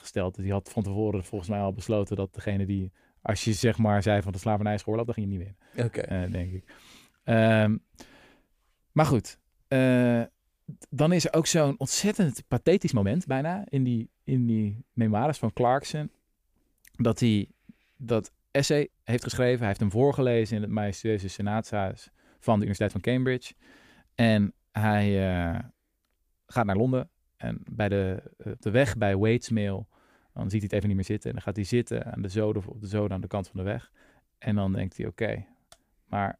die had van tevoren volgens mij al besloten dat degene die, als je zeg maar zei van de slavernij is dan ging je hem niet winnen. Oké. Okay. Uh, denk ik. Um, maar goed. Uh, dan is er ook zo'n ontzettend pathetisch moment bijna, in die, in die memoires van Clarkson, dat hij dat essay heeft geschreven, hij heeft hem voorgelezen in het Maesterieus Senaatshuis van de Universiteit van Cambridge. En hij uh, gaat naar Londen en bij de op uh, de weg bij Waitsmail, dan ziet hij het even niet meer zitten. En dan gaat hij zitten aan de zoden op de zoden aan de kant van de weg. En dan denkt hij oké, okay, maar